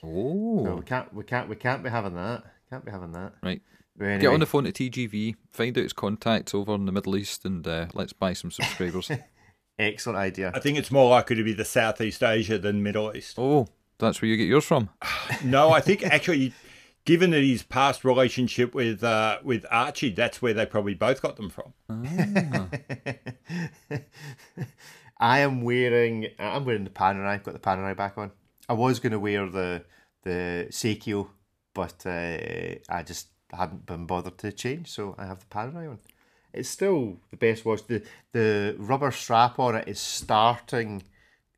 No, we can't we can't we can't be having that. Can't be having that. Right. Anyway, get on the phone to tgv find out its contacts over in the middle east and uh, let's buy some subscribers excellent idea i think it's more likely to be the southeast asia than middle east oh that's where you get yours from no i think actually given that his past relationship with uh, with archie that's where they probably both got them from uh-huh. i am wearing i'm wearing the and i've got the panama back on i was going to wear the the Sekio, but uh, i just I hadn't been bothered to change, so I have the paranoia on. It's still the best watch. The the rubber strap on it is starting